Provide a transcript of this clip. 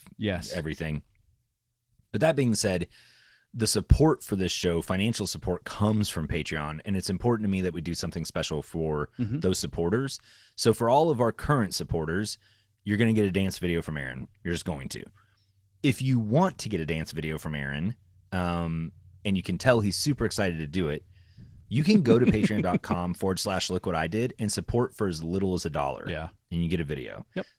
yes everything. But that being said, the support for this show, financial support comes from Patreon. And it's important to me that we do something special for mm-hmm. those supporters. So for all of our current supporters, you're gonna get a dance video from Aaron. You're just going to. If you want to get a dance video from Aaron, um, and you can tell he's super excited to do it, you can go to patreon.com forward slash look what I did and support for as little as a dollar. Yeah. And you get a video. Yep.